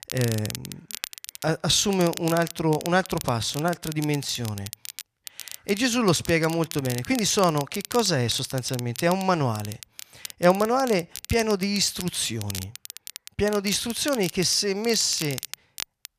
eh, assume un altro, un altro passo, un'altra dimensione. E Gesù lo spiega molto bene. Quindi sono, che cosa è sostanzialmente? È un manuale, è un manuale pieno di istruzioni, pieno di istruzioni che se messe